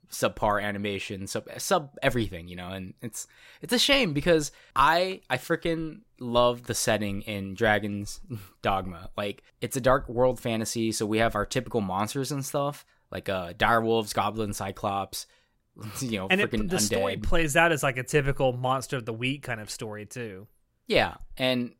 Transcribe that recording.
subpar animation, sub, sub everything, you know, and it's it's a shame because I I freaking love the setting in Dragon's Dogma. Like it's a dark world fantasy. So we have our typical monsters and stuff like uh, direwolves, goblins, cyclops, you know, and it the undead. Story plays out as like a typical monster of the week kind of story, too. Yeah. And